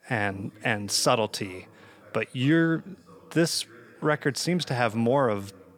and, and subtlety. But you're, this record seems to have more of